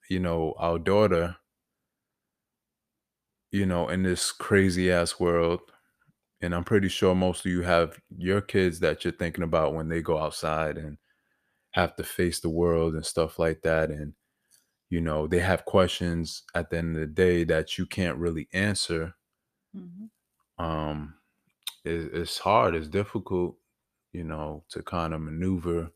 you know our daughter you know in this crazy ass world and i'm pretty sure most of you have your kids that you're thinking about when they go outside and have to face the world and stuff like that and you know they have questions at the end of the day that you can't really answer mm-hmm. um it, it's hard it's difficult you know to kind of maneuver